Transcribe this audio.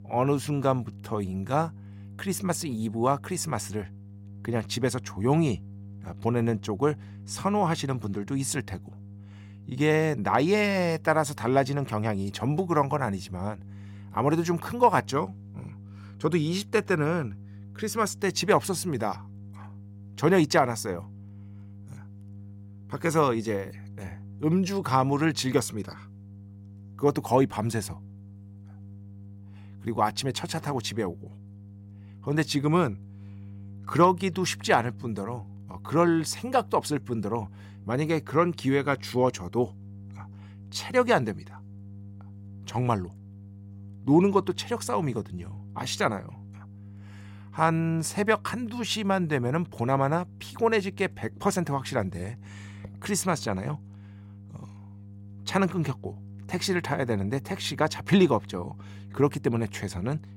어느 순간부터인가 크리스마스 이브와 크리스마스를 그냥 집에서 조용히 보내는 쪽을 선호하시는 분들도 있을 테고, 이게 나이에 따라서 달라지는 경향이 전부 그런 건 아니지만, 아무래도 좀큰것 같죠? 저도 20대 때는 크리스마스 때 집에 없었습니다. 전혀 있지 않았어요. 밖에서 이제 음주 가물을 즐겼습니다. 그것도 거의 밤새서 그리고 아침에 첫차 타고 집에 오고 그런데 지금은 그러기도 쉽지 않을뿐더러 그럴 생각도 없을뿐더러 만약에 그런 기회가 주어져도 체력이 안 됩니다. 정말로 노는 것도 체력 싸움이거든요 아시잖아요. 한 새벽 한두 시만 되면은 보나마나 피곤해질 게100% 확실한데 크리스마스잖아요. 차는 끊겼고. 택시를 타야 되는데 택시가 잡힐 리가 없죠. 그렇기 때문에 최선은